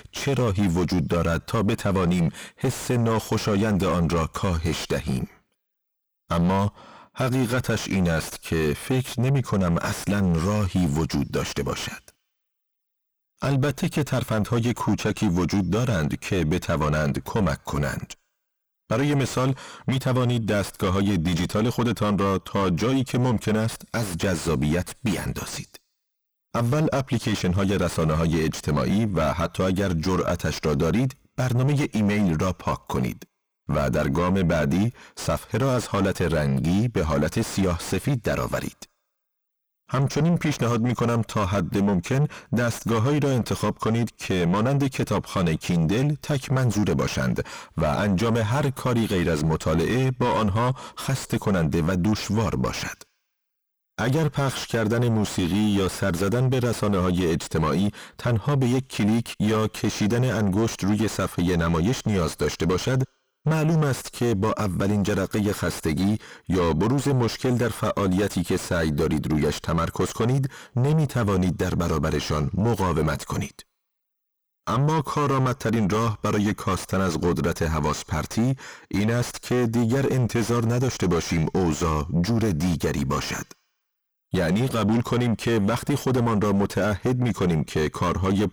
چه راهی وجود دارد تا بتوانیم حس ناخوشایند آن را کاهش دهیم اما حقیقتش این است که فکر نمی کنم اصلا راهی وجود داشته باشد. البته که ترفندهای کوچکی وجود دارند که بتوانند کمک کنند. برای مثال می توانید دستگاه های دیجیتال خودتان را تا جایی که ممکن است از جذابیت بیاندازید. اول اپلیکیشن های رسانه های اجتماعی و حتی اگر جرأتش را دارید برنامه ایمیل را پاک کنید و در گام بعدی صفحه را از حالت رنگی به حالت سیاه سفید درآورید. همچنین پیشنهاد می کنم تا حد ممکن دستگاههایی را انتخاب کنید که مانند کتابخانه کیندل تک منظوره باشند و انجام هر کاری غیر از مطالعه با آنها خسته کننده و دشوار باشد. اگر پخش کردن موسیقی یا سر زدن به رسانه های اجتماعی تنها به یک کلیک یا کشیدن انگشت روی صفحه نمایش نیاز داشته باشد، معلوم است که با اولین جرقه خستگی یا بروز مشکل در فعالیتی که سعی دارید رویش تمرکز کنید، نمی توانید در برابرشان مقاومت کنید. اما کارآمدترین راه برای کاستن از قدرت حواس پرتی این است که دیگر انتظار نداشته باشیم اوضاع جور دیگری باشد. یعنی قبول کنیم که وقتی خودمان را متعهد می کنیم که کارهای